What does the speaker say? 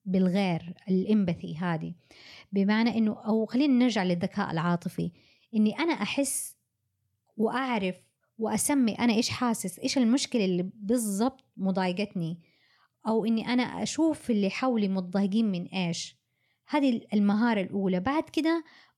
بالغير الإمبثي هذه بمعنى أنه أو خلينا نرجع للذكاء العاطفي أني أنا أحس وأعرف وأسمي أنا إيش حاسس إيش المشكلة اللي بالضبط مضايقتني أو أني أنا أشوف اللي حولي متضايقين من إيش هذه المهارة الأولى بعد كده